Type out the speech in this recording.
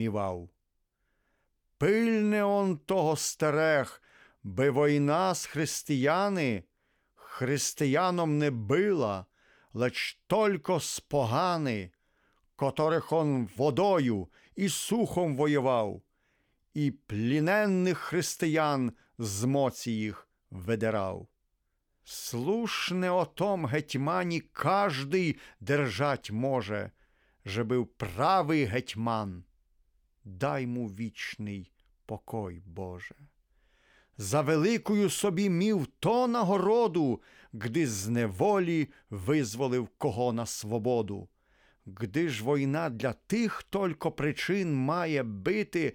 Пильне он того старех, би война з християни християнам не била, леч только тільки погани, котрих он водою і сухом воював, і пліненних християн з моці їх видирав. Слушне отом гетьмані Каждий держать може, Же бив правий гетьман, дай му вічний покой Боже. За великою собі мів то нагороду, Гди з неволі визволив кого на свободу, гди ж война для тих, тільки причин має бити,